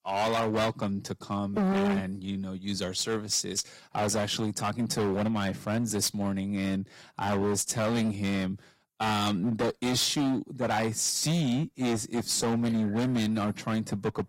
all are welcome to come mm-hmm. and you know use our services i was actually talking to one of my friends this morning and i was telling him um, the issue that i see is if so many women are trying to book